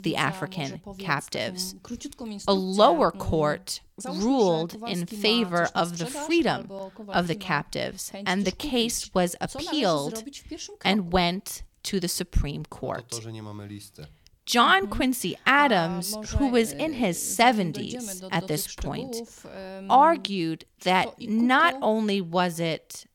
the African captives. A lower court ruled in favor of the freedom. Of the captives, and the case was appealed and went to the Supreme Court. John Quincy Adams, who was in his 70s at this point, argued that not only was it